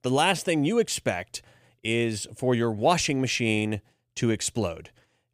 the last thing you expect is for your washing machine to explode.